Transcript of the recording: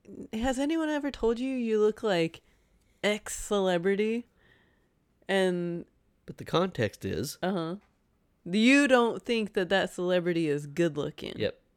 has anyone ever told you you look like ex celebrity and but the context is uh-huh you don't think that that celebrity is good looking yep